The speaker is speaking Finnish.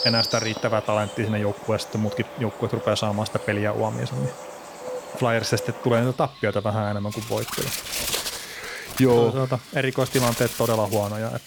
enää sitä riittävää talenttia siinä joukkueessa, että muutkin joukkueet rupeaa saamaan sitä peliä uomiinsa, niin Flyersille tulee niitä tappioita vähän enemmän kuin voittoja. Joo. erikoistilanteet todella huonoja,